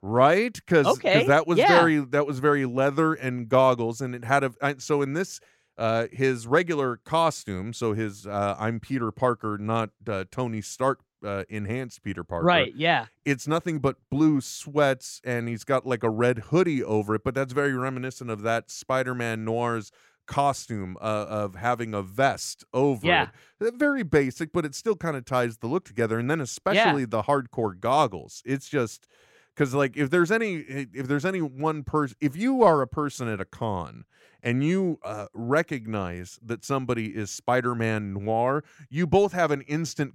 Right, because okay. that was yeah. very that was very leather and goggles, and it had a so in this uh, his regular costume. So his uh, I'm Peter Parker, not uh, Tony Stark. Uh, enhanced Peter Parker, right? Yeah, it's nothing but blue sweats, and he's got like a red hoodie over it. But that's very reminiscent of that Spider Man noir's costume uh, of having a vest over yeah. it very basic but it still kind of ties the look together and then especially yeah. the hardcore goggles it's just because like if there's any if there's any one person if you are a person at a con and you uh, recognize that somebody is Spider Man Noir, you both have an instant